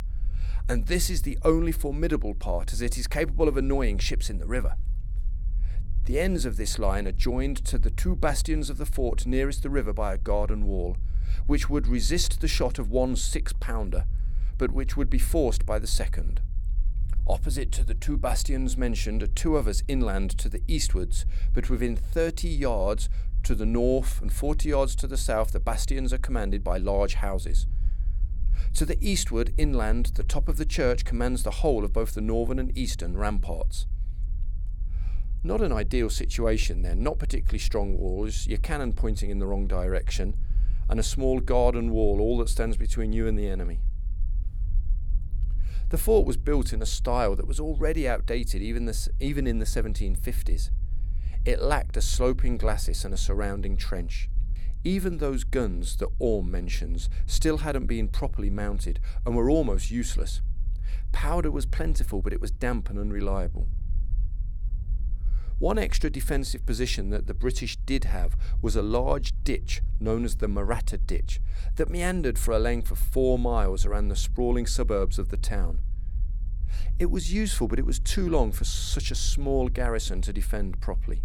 and this is the only formidable part, as it is capable of annoying ships in the river. The ends of this line are joined to the two bastions of the fort nearest the river by a garden wall, which would resist the shot of one six pounder, but which would be forced by the second. Opposite to the two bastions mentioned are two of us inland to the eastwards, but within thirty yards to the north and forty yards to the south the bastions are commanded by large houses. To the eastward inland the top of the church commands the whole of both the northern and eastern ramparts. Not an ideal situation then, not particularly strong walls, your cannon pointing in the wrong direction, and a small garden wall all that stands between you and the enemy. The fort was built in a style that was already outdated even, the, even in the 1750s. It lacked a sloping glacis and a surrounding trench. Even those guns that Orme mentions still hadn't been properly mounted and were almost useless. Powder was plentiful, but it was damp and unreliable. One extra defensive position that the British did have was a large ditch known as the Maratta Ditch that meandered for a length of four miles around the sprawling suburbs of the town. It was useful, but it was too long for such a small garrison to defend properly.